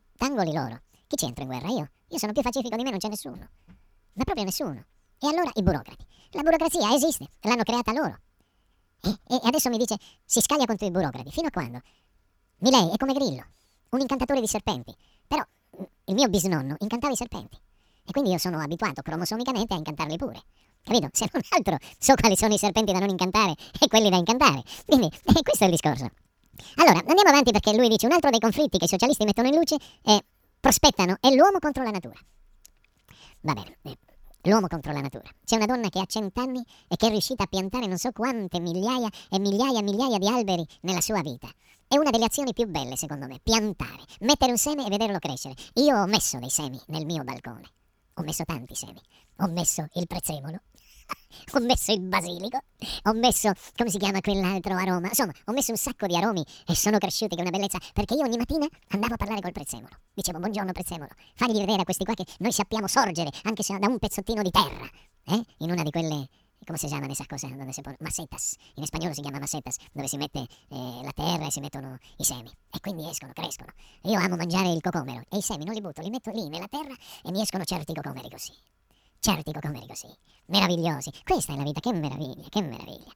loro. Chi ci entro in guerra? Io? Io sono più pacifico di me, non c'è nessuno. Ma proprio nessuno. E allora i burocrati. La burocrazia esiste, l'hanno creata loro. E, e adesso mi dice, si scaglia contro i burocrati. Fino a quando? Mi lei è come Grillo, un incantatore di serpenti. Però il mio bisnonno incantava i serpenti. E quindi io sono abituato cromosomicamente a incantarli pure. Capito? Se non altro so quali sono i serpenti da non incantare e quelli da incantare. Quindi eh, questo è il discorso. Allora, andiamo avanti perché lui dice un altro dei conflitti che i socialisti mettono in luce e prospettano è l'uomo contro la natura. Va bene, l'uomo contro la natura. C'è una donna che ha cent'anni e che è riuscita a piantare non so quante migliaia e migliaia e migliaia di alberi nella sua vita. È una delle azioni più belle, secondo me, piantare, mettere un seme e vederlo crescere. Io ho messo dei semi nel mio balcone. Ho messo tanti semi. Ho messo il prezzemolo. ho messo il basilico. Ho messo, come si chiama quell'altro aroma? Insomma, ho messo un sacco di aromi e sono cresciuti, che è una bellezza, perché io ogni mattina andavo a parlare col prezzemolo. Dicevo, buongiorno prezzemolo, fagli vedere a questi qua che noi sappiamo sorgere anche se da un pezzottino di terra. Eh? In una di quelle, come si chiama questa cosa? Massetas. In spagnolo si chiama massetas, dove si mette eh, la terra e si mettono i semi e quindi escono, crescono. Io amo mangiare il cocomero e i semi non li butto, li metto lì nella terra e mi escono certi cocomeri così. Certi cocomeri così. Meravigliosi. Questa è la vita, che meraviglia, che meraviglia.